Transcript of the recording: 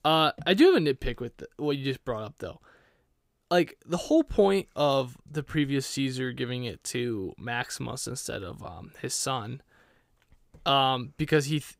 I do have a nitpick with the, what you just brought up, though. Like the whole point of the previous Caesar giving it to Maximus instead of um, his son. Um, because he